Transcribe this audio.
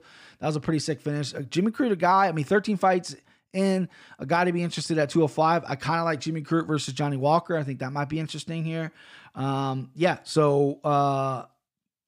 That was a pretty sick finish. Jimmy Crew, a guy. I mean, thirteen fights and a guy to be interested at 205 i kind of like jimmy Kurt versus johnny walker i think that might be interesting here um, yeah so uh,